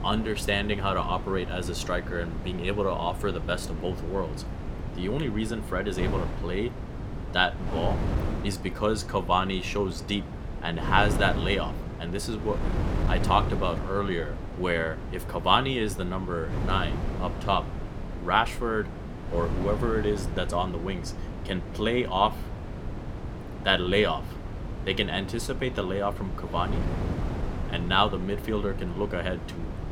understanding how to operate as a striker and being able to offer the best of both worlds. The only reason Fred is able to play that ball is because Cavani shows deep and has that layoff. And this is what I talked about earlier. Where if Cavani is the number nine up top, Rashford, or whoever it is that's on the wings, can play off that layoff. They can anticipate the layoff from Cavani, and now the midfielder can look ahead to